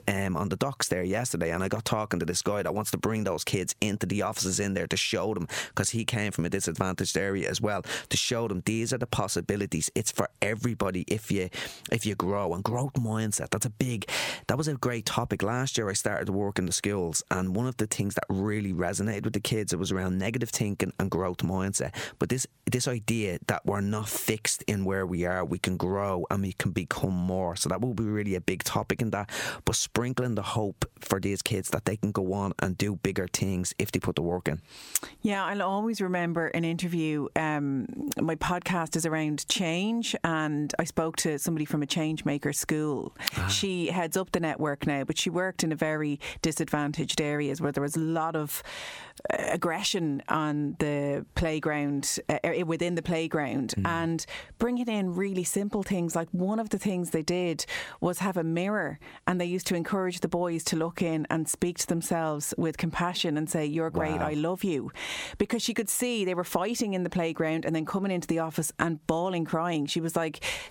um on the docks there yesterday and I got talking to this guy that wants to bring those kids into the offices in there to show them because he came from a disadvantaged area as well, to show them these are the possibilities. It's for everybody if you if you grow and growth mindset. That's a big that was a great topic last year. Started to work in the skills and one of the things that really resonated with the kids it was around negative thinking and growth mindset. But this this idea that we're not fixed in where we are, we can grow and we can become more. So that will be really a big topic in that. But sprinkling the hope for these kids that they can go on and do bigger things if they put the work in yeah i'll always remember an interview um, my podcast is around change and i spoke to somebody from a changemaker school uh-huh. she heads up the network now but she worked in a very disadvantaged areas where there was a lot of aggression on the playground uh, within the playground mm. and bringing in really simple things like one of the things they did was have a mirror and they used to encourage the boys to look in and speak to themselves with compassion and say, "You're great. Wow. I love you," because she could see they were fighting in the playground and then coming into the office and bawling, crying. She was like,